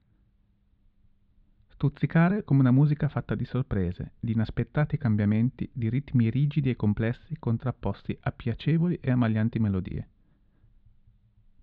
Stuzzicare come una musica fatta di sorprese, di inaspettati cambiamenti, di ritmi rigidi e complessi contrapposti a piacevoli e amaglianti melodie.